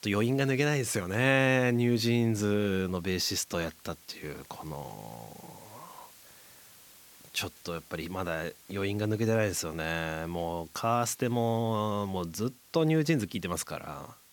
と余韻が抜けないですよねニュージーンズのベーシストをやったっていうこのちょっっとやっぱりまだ余韻が抜けてないですよねもうカーステも,もうずっとニュージーンズ聴いてますから